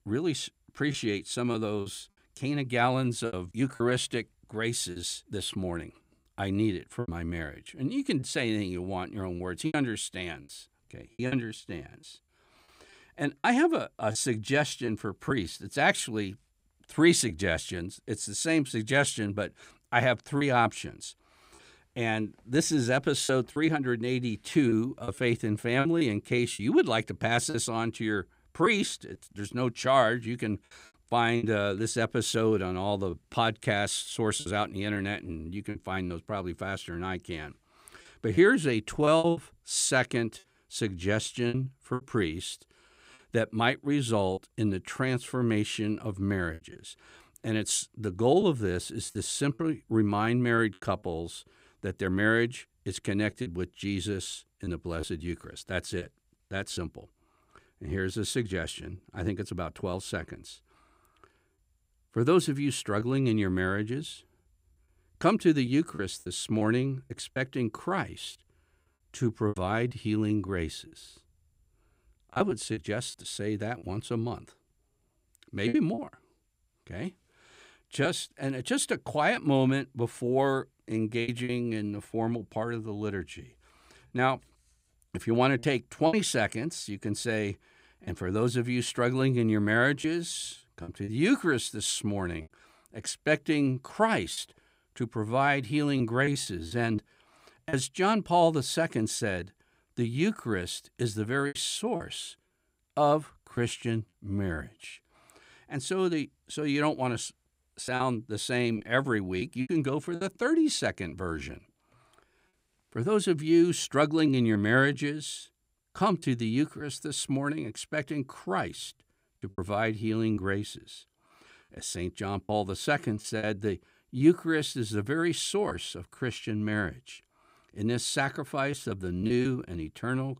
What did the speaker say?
really appreciate some of those can of gallons of Eucharistic graces this morning. I need it for my marriage. And you can say anything you want in your own words. He understands. Okay, he understands. And I have a, a suggestion for priests. It's actually three suggestions. It's the same suggestion, but I have three options and this is episode 382 of faith and family in case you would like to pass this on to your priest. It, there's no charge. you can find uh, this episode on all the podcast sources out in the internet, and you can find those probably faster than i can. but here's a 12-second suggestion for priests that might result in the transformation of marriages. and it's, the goal of this is to simply remind married couples, that their marriage is connected with Jesus in the blessed eucharist that's it that's simple and here's a suggestion i think it's about 12 seconds for those of you struggling in your marriages come to the eucharist this morning expecting christ to provide healing graces i would suggest to say that once a month maybe more okay just and just a quiet moment before engaging in the formal part of the liturgy. Now, if you want to take 20 seconds, you can say and for those of you struggling in your marriages, come to the Eucharist this morning expecting Christ to provide healing graces and as John Paul II said, the Eucharist is the very source of Christian marriage. And so the so you don't want to Sound the same every week, you can go for the 32nd version. For those of you struggling in your marriages, come to the Eucharist this morning expecting Christ to provide healing graces. As St. John Paul II said, the Eucharist is the very source of Christian marriage. In this sacrifice of the new and eternal